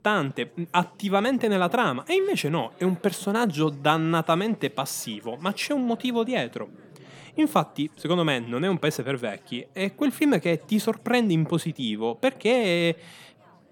attivamente nella trama. E invece no, è un personaggio dannatamente passivo. Ma c'è un motivo dietro. Infatti, secondo me, non è un paese per vecchi. È quel film che ti sorprende in positivo. Perché... È...